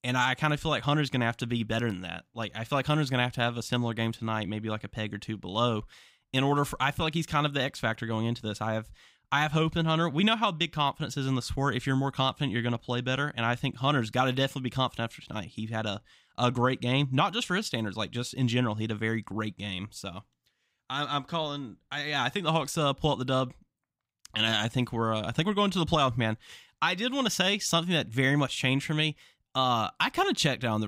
And I kinda feel like Hunter's gonna have to be better than that. Like I feel like Hunter's gonna have to have a similar game tonight, maybe like a peg or two below in order for I feel like he's kind of the X factor going into this. I have I have hope in Hunter. We know how big confidence is in the sport. If you're more confident, you're going to play better. And I think Hunter's got to definitely be confident after tonight. He had a, a great game, not just for his standards, like just in general, he had a very great game. So I, I'm calling. I, yeah, I think the Hawks uh, pull out the dub, and I, I think we're uh, I think we're going to the playoff, man. I did want to say something that very much changed for me. Uh, I kind of checked out on